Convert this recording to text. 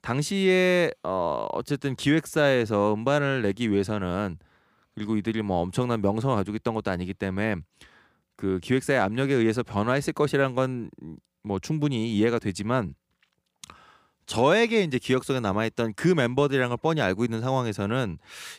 당시에 어 어쨌든 기획사에서 음반을 내기 위해서는 그리고 이들이 뭐 엄청난 명성을 가지고 있던 것도 아니기 때문에 그 기획사의 압력에 의해서 변화했을 것이라는 건뭐 충분히 이해가 되지만. 저에게 이제 기억 속에 남아있던 그멤버들이랑걸 뻔히 알고 있는 상황에서는